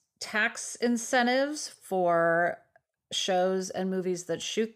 tax incentives for shows and movies that shoot